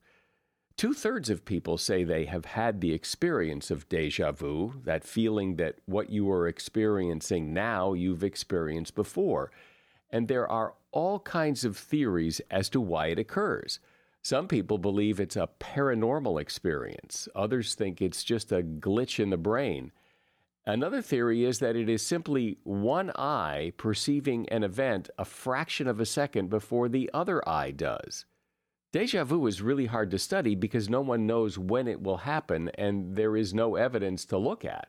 two thirds of people say they have had the experience of deja vu that feeling that what you are experiencing now you've experienced before and there are all kinds of theories as to why it occurs. Some people believe it's a paranormal experience. Others think it's just a glitch in the brain. Another theory is that it is simply one eye perceiving an event a fraction of a second before the other eye does. Deja vu is really hard to study because no one knows when it will happen and there is no evidence to look